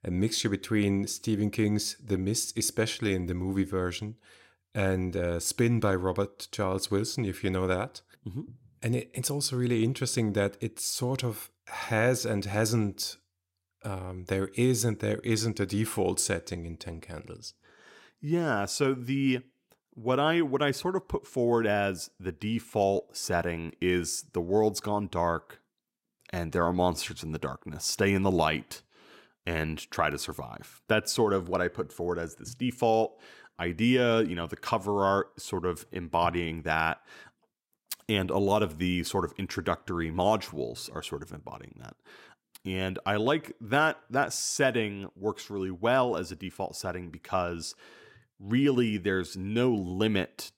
a mixture between Stephen King's The Mist, especially in the movie version, and Spin by Robert Charles Wilson, if you know that. Mm-hmm. And it, it's also really interesting that it sort of has and hasn't, um, there is and there isn't a default setting in Ten Candles. Yeah. So the. What I what I sort of put forward as the default setting is the world's gone dark and there are monsters in the darkness. Stay in the light and try to survive. That's sort of what I put forward as this default idea, you know, the cover art sort of embodying that and a lot of the sort of introductory modules are sort of embodying that. And I like that that setting works really well as a default setting because really there's no limit